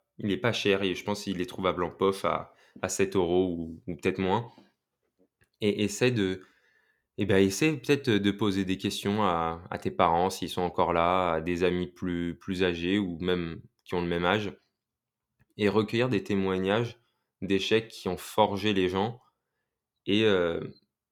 il n'est pas cher et je pense qu'il est trouvable en pof à, à 7 euros ou, ou peut-être moins, et, et essaie de. Et eh bien, essaie peut-être de poser des questions à, à tes parents, s'ils sont encore là, à des amis plus, plus âgés ou même qui ont le même âge, et recueillir des témoignages d'échecs qui ont forgé les gens et,